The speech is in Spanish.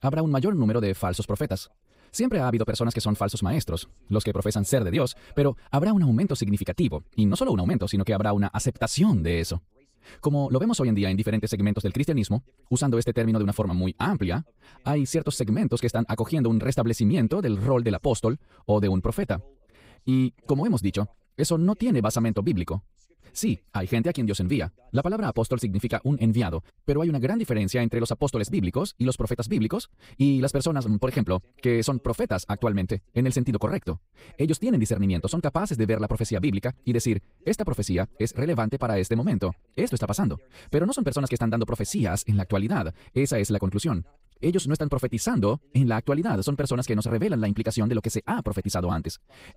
habrá un mayor número de falsos profetas. Siempre ha habido personas que son falsos maestros, los que profesan ser de Dios, pero habrá un aumento significativo, y no solo un aumento, sino que habrá una aceptación de eso. Como lo vemos hoy en día en diferentes segmentos del cristianismo, Usando este término de una forma muy amplia, hay ciertos segmentos que están acogiendo un restablecimiento del rol del apóstol o de un profeta. Y, como hemos dicho, eso no tiene basamento bíblico. Sí, hay gente a quien Dios envía. La palabra apóstol significa un enviado. Pero hay una gran diferencia entre los apóstoles bíblicos y los profetas bíblicos y las personas, por ejemplo, que son profetas actualmente en el sentido correcto. Ellos tienen discernimiento, son capaces de ver la profecía bíblica y decir, esta profecía es relevante para este momento, esto está pasando. Pero no son personas que están dando profecías en la actualidad, esa es la conclusión. Ellos no están profetizando en la actualidad, son personas que nos revelan la implicación de lo que se ha profetizado antes.